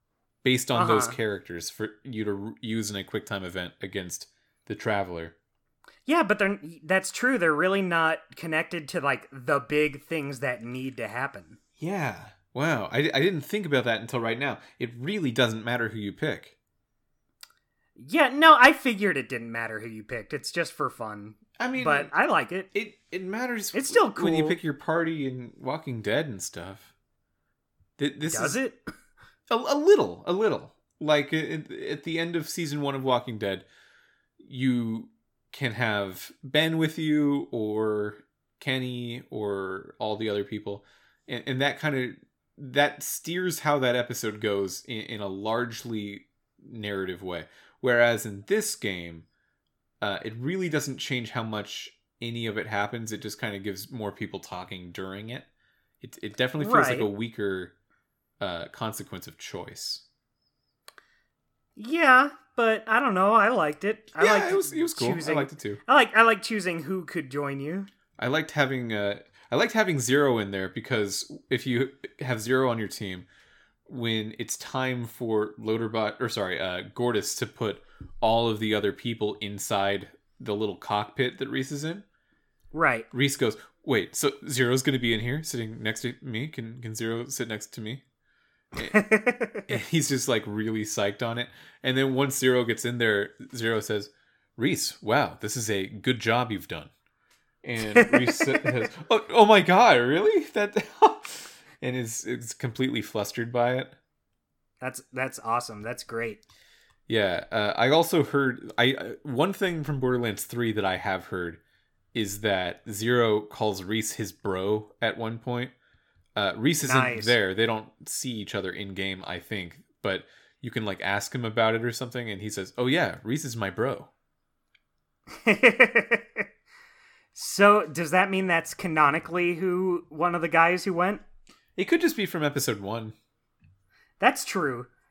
based on uh-huh. those characters for you to use in a quick time event against the traveler. Yeah, but they're that's true. They're really not connected to like the big things that need to happen. Yeah. Wow. I, I didn't think about that until right now. It really doesn't matter who you pick. Yeah, no, I figured it didn't matter who you picked. It's just for fun. I mean, but I like it. It it matters it's still cool. when you pick your party in Walking Dead and stuff. This Does is it? A little. A little. Like at the end of season one of Walking Dead, you can have Ben with you or Kenny or all the other people. And that kind of, that steers how that episode goes in a largely narrative way. Whereas in this game, uh, it really doesn't change how much any of it happens. It just kind of gives more people talking during it. It, it definitely feels right. like a weaker... Uh, consequence of choice yeah but i don't know i liked it i yeah, like it was, it was choosing. cool i liked it too i like i like choosing who could join you i liked having uh i liked having zero in there because if you have zero on your team when it's time for loaderbot or sorry uh gordas to put all of the other people inside the little cockpit that reese is in right reese goes wait so zero's gonna be in here sitting next to me Can can zero sit next to me and He's just like really psyched on it, and then once Zero gets in there, Zero says, "Reese, wow, this is a good job you've done." And Reese says, oh, "Oh my god, really? That?" and is it's completely flustered by it. That's that's awesome. That's great. Yeah, uh, I also heard. I uh, one thing from Borderlands Three that I have heard is that Zero calls Reese his bro at one point. Uh, Reese nice. isn't there. They don't see each other in game, I think. But you can like ask him about it or something, and he says, "Oh yeah, Reese is my bro." so does that mean that's canonically who one of the guys who went? It could just be from episode one. That's true.